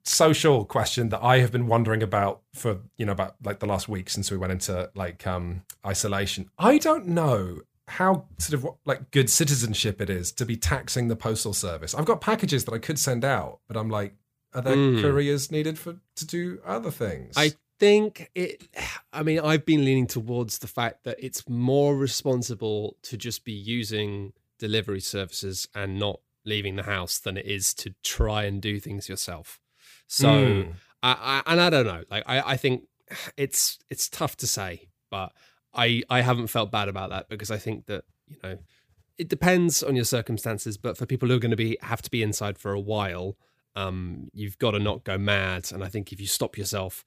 social question that i have been wondering about for you know about like the last week since we went into like um isolation i don't know how sort of what like good citizenship it is to be taxing the postal service i've got packages that i could send out but i'm like are there mm. careers needed for to do other things? I think it I mean, I've been leaning towards the fact that it's more responsible to just be using delivery services and not leaving the house than it is to try and do things yourself. So mm. I, I and I don't know. Like I, I think it's it's tough to say, but I I haven't felt bad about that because I think that, you know, it depends on your circumstances, but for people who are gonna be have to be inside for a while. Um, you've got to not go mad and i think if you stop yourself